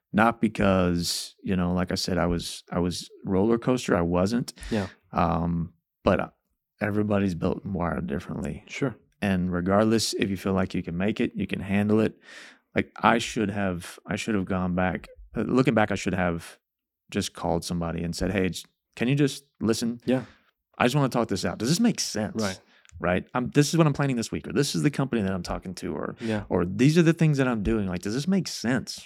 not because you know, like I said, I was I was roller coaster. I wasn't. Yeah. Um. But everybody's built and wired differently. Sure. And regardless, if you feel like you can make it, you can handle it. Like I should have, I should have gone back. Looking back, I should have just called somebody and said, "Hey, can you just listen?" Yeah i just want to talk this out does this make sense right Right. I'm, this is what i'm planning this week or this is the company that i'm talking to or yeah. or these are the things that i'm doing like does this make sense